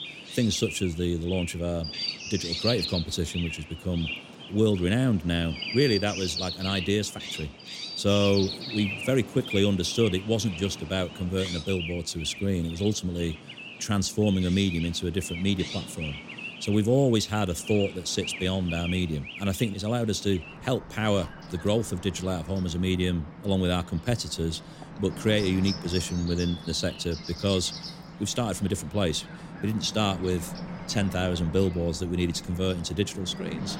things such as the the launch of our digital creative competition which has become world renowned now really that was like an ideas factory so we very quickly understood it wasn't just about converting a billboard to a screen it was ultimately transforming a medium into a different media platform so we've always had a thought that sits beyond our medium and i think this allowed us to help power the growth of digital out of home as a medium along with our competitors but create a unique position within the sector because We've started from a different place. We didn't start with 10,000 billboards that we needed to convert into digital screens.